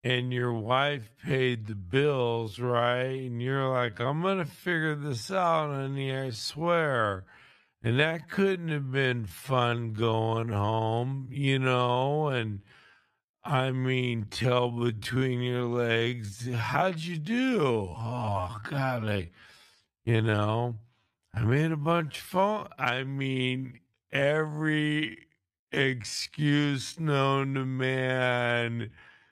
and your wife paid the bills, right? And you're like, I'm gonna figure this out, honey, I swear. And that couldn't have been fun going home, you know? And I mean, tell between your legs, how'd you do? Oh, God, I, you know, I made a bunch of phone. I mean, every excuse known to man